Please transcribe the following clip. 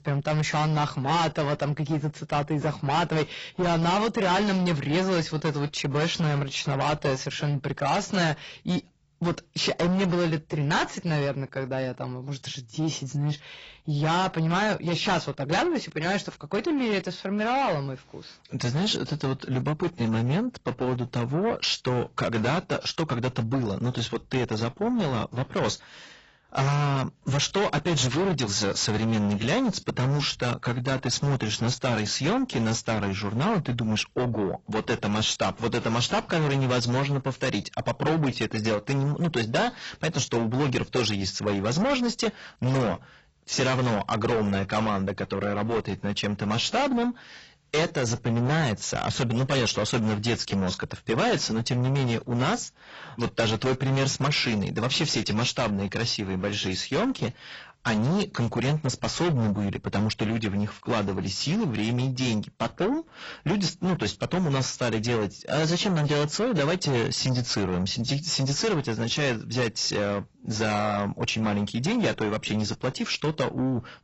прям. Там еще Анна Ахматова, там какие-то цитаты из Ахматовой. И она вот реально мне врезалась, вот эта вот чебешная, мрачноватая, совершенно прекрасная. И вот, а мне было лет 13, наверное, когда я там, может, даже 10, знаешь. Я понимаю, я сейчас вот оглядываюсь и понимаю, что в какой-то мере это сформировало мой вкус. Ты знаешь, вот это вот любопытный момент по поводу того, что когда-то, что когда-то было. Ну, то есть вот ты это запомнила, Вопрос. А, во что, опять же, выродился современный глянец, потому что, когда ты смотришь на старые съемки, на старые журналы, ты думаешь, ого, вот это масштаб, вот это масштаб, который невозможно повторить, а попробуйте это сделать. Ты не... Ну, то есть, да, понятно, что у блогеров тоже есть свои возможности, но все равно огромная команда, которая работает над чем-то масштабным, это запоминается. Особенно, ну, понятно, что особенно в детский мозг это впивается, но тем не менее у нас, вот даже твой пример с машиной, да вообще все эти масштабные красивые большие съемки, они конкурентно были, потому что люди в них вкладывали силы, время и деньги. Потом люди, ну, то есть потом у нас стали делать, а зачем нам делать свое, давайте синдицируем. Синди- синдицировать означает взять э, за очень маленькие деньги, а то и вообще не заплатив что-то у